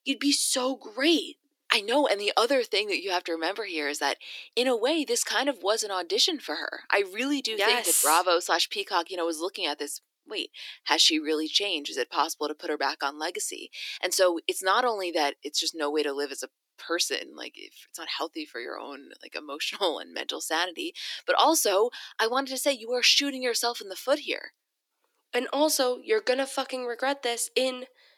you'd be so great. I know. And the other thing that you have to remember here is that, in a way, this kind of was an audition for her. I really do think that Bravo slash Peacock, you know, was looking at this. Wait, has she really changed? Is it possible to put her back on Legacy? And so it's not only that it's just no way to live as a person like if it's not healthy for your own like emotional and mental sanity but also I wanted to say you are shooting yourself in the foot here and also you're going to fucking regret this in